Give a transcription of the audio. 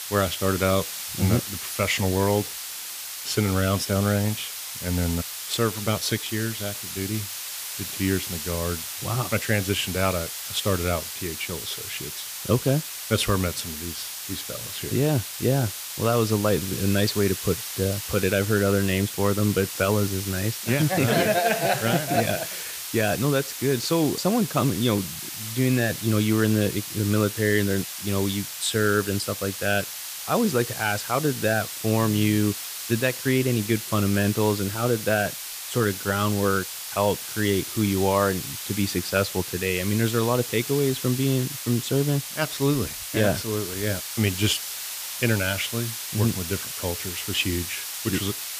where I started out in mm-hmm. the, the professional world, sending rounds down range and then served for about six years active duty, did two years in the guard. Wow. When I transitioned out I, I started out with THL associates. Okay. That's where I met some of these these fellas here. Yeah, yeah. Well that was a light a nice way to put uh, put it. I've heard other names for them, but fellas is nice. Yeah. right. right? Yeah. Yeah. No, that's good. So someone coming, you know, doing that, you know, you were in the, the military and then, you know, you served and stuff like that. I always like to ask, how did that form you? Did that create any good fundamentals and how did that sort of groundwork help create who you are and to be successful today? I mean, is there a lot of takeaways from being, from serving? Absolutely. Yeah. Absolutely. Yeah. I mean, just internationally working mm-hmm. with different cultures was huge, which was